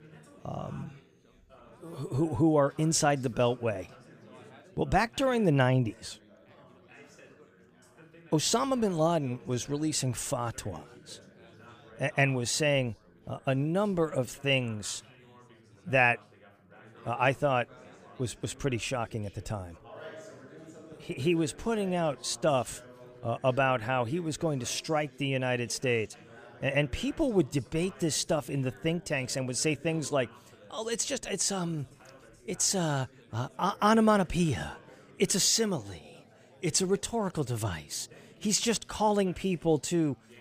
um, who, who are inside the beltway well back during the 90s Osama bin Laden was releasing fatwas and, and was saying uh, a number of things that uh, I thought was, was pretty shocking at the time. He, he was putting out stuff uh, about how he was going to strike the United States. And, and people would debate this stuff in the think tanks and would say things like, oh, it's just it's um, it's uh, uh, onomatopoeia. It's a simile. It's a rhetorical device. He's just calling people to